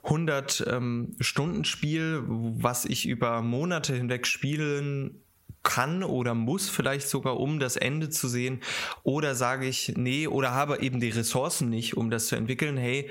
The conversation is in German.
100-Stunden-Spiel, ähm, was ich über Monate hinweg spielen kann oder muss, vielleicht sogar, um das Ende zu sehen? Oder sage ich, nee, oder habe eben die Ressourcen nicht, um das zu entwickeln? Hey,